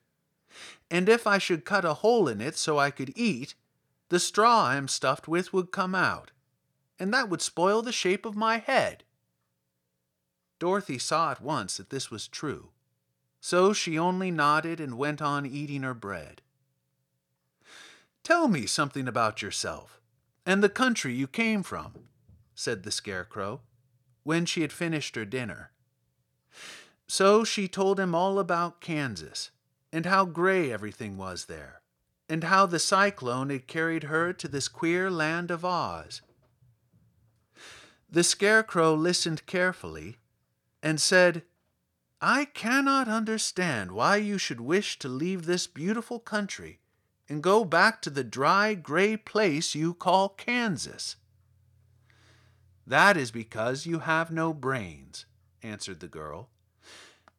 and if I should cut a hole in it so I could eat, the straw I am stuffed with would come out, and that would spoil the shape of my head. Dorothy saw at once that this was true, so she only nodded and went on eating her bread. Tell me something about yourself and the country you came from, said the Scarecrow, when she had finished her dinner. So she told him all about Kansas and how gray everything was there. And how the cyclone had carried her to this queer land of Oz. The Scarecrow listened carefully and said, I cannot understand why you should wish to leave this beautiful country and go back to the dry, gray place you call Kansas. That is because you have no brains, answered the girl.